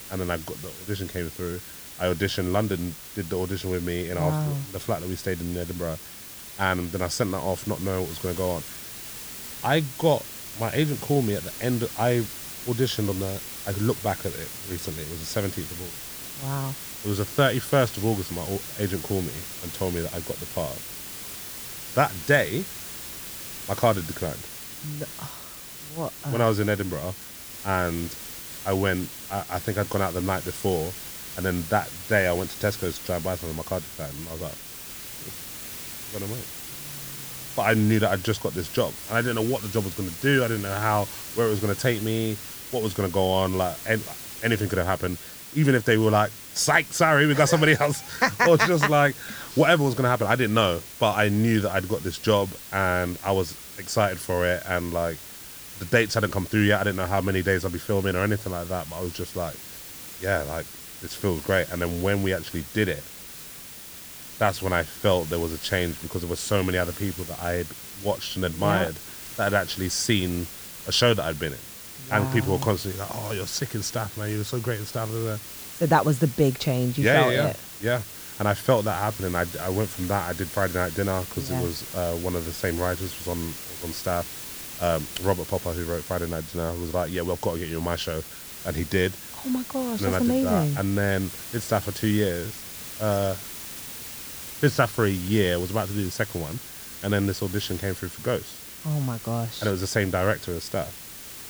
and then I got the audition came through. I auditioned. London did the audition with me, in wow. after the flat that we stayed in Edinburgh, and then I sent that off, not knowing what was going to go on. I got. My agent called me at the end. Of, I auditioned on the. I could look back at it recently. It was the 17th of August. Wow. It was the 31st of August, and my agent called me and told me that I'd got the part. That day, my card had declined. No, what? A... When I was in Edinburgh, and I went, I, I think I'd gone out the night before. And then that day, I went to Tesco to try and buy something. My card declined, and I was like, hmm, I've got no money. But I knew that I'd just got this job. And I didn't know what the job was going to do. I didn't know how, where it was going to take me, what was going to go on. Like any, anything could have happened. Even if they were like, psych, sorry, we got somebody else. Or just like, whatever was going to happen. I didn't know. But I knew that I'd got this job and I was excited for it. And like the dates hadn't come through yet. I didn't know how many days I'd be filming or anything like that. But I was just like, yeah, like this feels great. And then when we actually did it. That's when I felt there was a change because there were so many other people that I had watched and admired yeah. that had actually seen a show that I'd been in, wow. and people were constantly like, "Oh, you're sick in staff, man! You're so great in staff." So that was the big change. You yeah, felt yeah. It? yeah. And I felt that happening. I d- I went from that. I did Friday Night Dinner because yeah. it was uh, one of the same writers was on was on staff, um, Robert Popper, who wrote Friday Night Dinner. Was like, "Yeah, well, I've got to get you on my show," and he did. Oh my gosh, that's I amazing! That. And then did staff for two years. Uh, did stuff for a year was about to do the second one and then this audition came through for ghosts oh my gosh and it was the same director as star